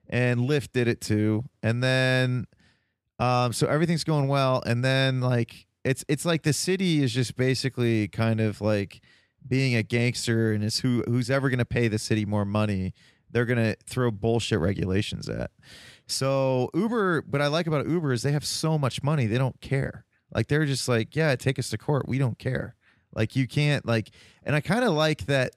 and lyft did it too and then um, so everything's going well and then like it's it's like the city is just basically kind of like being a gangster and it's who who's ever going to pay the city more money they're gonna throw bullshit regulations at. So Uber, but I like about Uber is they have so much money they don't care. Like they're just like, yeah, take us to court. We don't care. Like you can't like. And I kind of like that